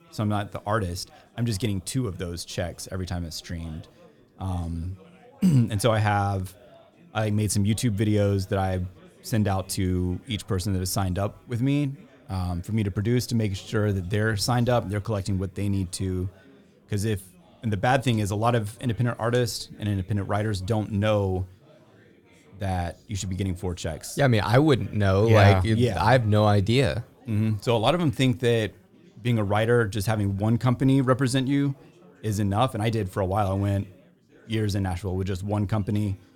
so I'm not the artist, I'm just getting two of those checks every time it's streamed. Um, and so I have, I made some YouTube videos that I send out to each person that has signed up with me. Um, for me to produce to make sure that they're signed up and they're collecting what they need to because if and the bad thing is a lot of independent artists and independent writers don't know that you should be getting four checks yeah I mean I wouldn't know yeah. like if, yeah. I have no idea mm-hmm. so a lot of them think that being a writer just having one company represent you is enough and I did for a while I went years in Nashville with just one company